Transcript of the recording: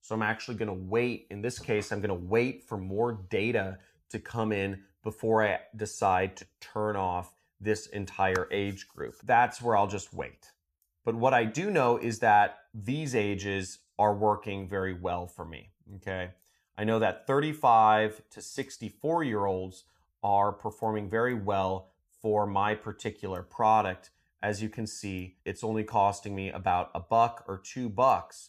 So I'm actually gonna wait. In this case, I'm gonna wait for more data to come in before I decide to turn off this entire age group. That's where I'll just wait. But what I do know is that these ages are working very well for me. Okay, I know that 35 to 64 year olds are performing very well for my particular product. As you can see, it's only costing me about a buck or two bucks